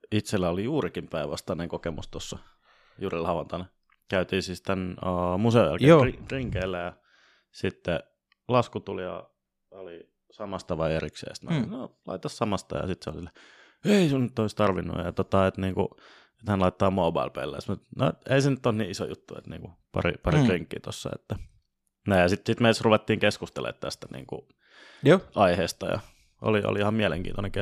itsellä oli juurikin päinvastainen kokemus tuossa juurella havantana. Käytiin siis tämän Joo. Kri- ja sitten lasku tuli ja oli samasta vai erikseen. Mä olin, no, laita samasta ja sitten se oli että ei sun nyt olisi tarvinnut. Ja tota, että niinku, hän laittaa mobile no, ei se nyt ole niin iso juttu, että niinku, pari, pari mm. tossa. Että... ja sitten sit me ruvettiin keskustelemaan tästä niinku, Joo. aiheesta. Ja oli, oli ihan mielenkiintoinen